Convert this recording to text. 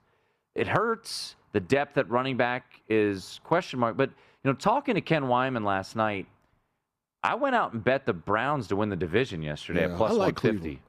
It hurts the depth at running back is question mark. But you know, talking to Ken Wyman last night, I went out and bet the Browns to win the division yesterday yeah, at plus like one fifty.